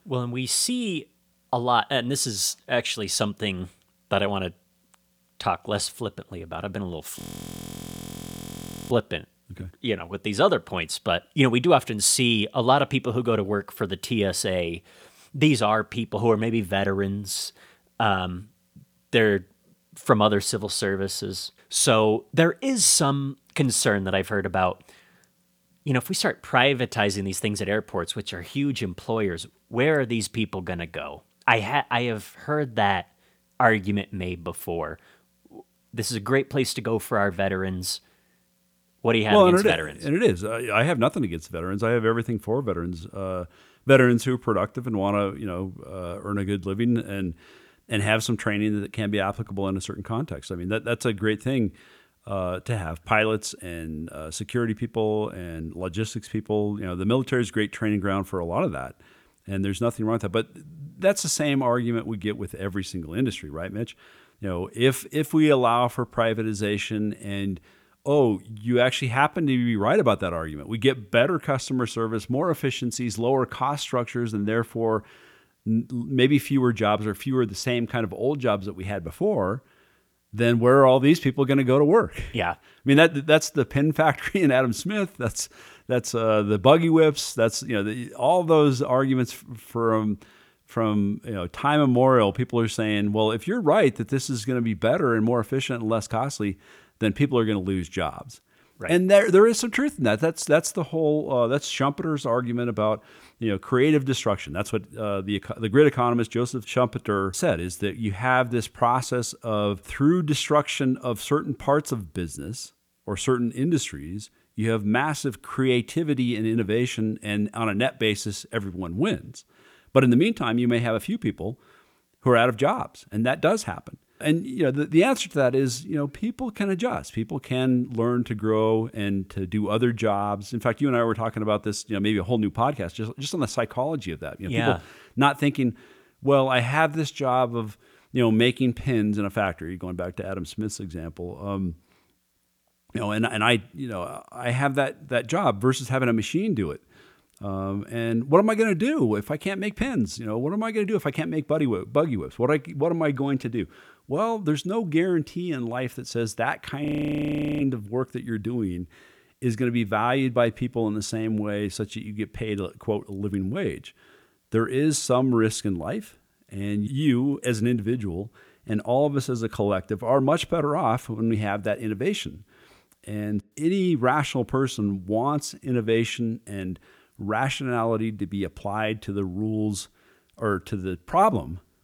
Well, and we see a lot, and this is actually something that I want to talk less flippantly about. I've been a little flippant, okay. you know, with these other points, but you know, we do often see a lot of people who go to work for the TSA. These are people who are maybe veterans; um, they're from other civil services. So there is some concern that I've heard about. You know, if we start privatizing these things at airports, which are huge employers, where are these people going to go? I have I have heard that argument made before. This is a great place to go for our veterans. What do you have well, against and it, veterans? And it is. I have nothing against veterans. I have everything for veterans. Uh, veterans who are productive and want to, you know, uh, earn a good living and and have some training that can be applicable in a certain context. I mean, that that's a great thing. Uh, to have pilots and uh, security people and logistics people you know, the military is a great training ground for a lot of that and there's nothing wrong with that but that's the same argument we get with every single industry right mitch you know, if, if we allow for privatization and oh you actually happen to be right about that argument we get better customer service more efficiencies lower cost structures and therefore n- maybe fewer jobs or fewer the same kind of old jobs that we had before then, where are all these people going to go to work? Yeah. I mean, that, that's the pin factory and Adam Smith. That's, that's uh, the buggy whips. That's you know, the, all those arguments from, from you know, time immemorial. People are saying, well, if you're right that this is going to be better and more efficient and less costly, then people are going to lose jobs. Right. And there, there is some truth in that. That's, that's the whole uh, that's Schumpeter's argument about you know, creative destruction. That's what uh, the the great economist Joseph Schumpeter said is that you have this process of through destruction of certain parts of business or certain industries, you have massive creativity and innovation, and on a net basis, everyone wins. But in the meantime, you may have a few people who are out of jobs, and that does happen. And you know, the, the answer to that is you know, people can adjust. People can learn to grow and to do other jobs. In fact, you and I were talking about this, you know, maybe a whole new podcast, just, just on the psychology of that. You know, yeah. People not thinking, well, I have this job of you know, making pins in a factory, going back to Adam Smith's example. Um, you know, and, and I, you know, I have that, that job versus having a machine do it. Um, and what am I going to do if I can't make pens? You know, what am I going to do if I can't make buddy whi- buggy whips? What I, what am I going to do? Well, there's no guarantee in life that says that kind of work that you're doing is going to be valued by people in the same way, such that you get paid a, quote a living wage. There is some risk in life, and you as an individual, and all of us as a collective, are much better off when we have that innovation. And any rational person wants innovation and Rationality to be applied to the rules, or to the problem